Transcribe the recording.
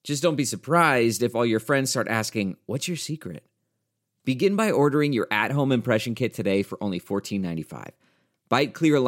just don't be surprised if all your friends start asking what's your secret begin by ordering your at-home impression kit today for only $14.95 bite clear